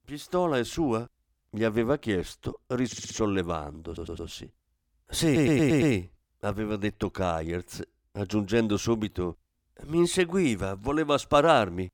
Pistola è sua? gli aveva chiesto, risollevandosi. Sì, aveva detto Kajer, aggiungendo subito: Mi inseguiva, voleva spararmi.